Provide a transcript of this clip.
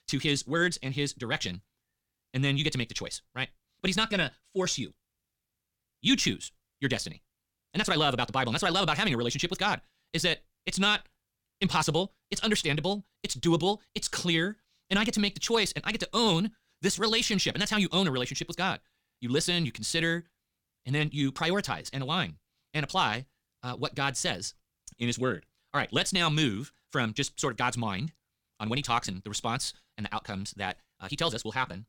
to his words and his direction and then you get to make the choice, right? But he's not going to force you. You choose your destiny. And that's what I love about the Bible, and that's what I love about having a relationship with God is that it's not impossible, it's understandable. It's doable. It's clear. And I get to make the choice and I get to own this relationship. And that's how you own a relationship with God. You listen, you consider, and then you prioritize and align and apply uh, what God says in His Word. All right, let's now move from just sort of God's mind on when He talks and the response. And the outcomes that uh, he tells us will happen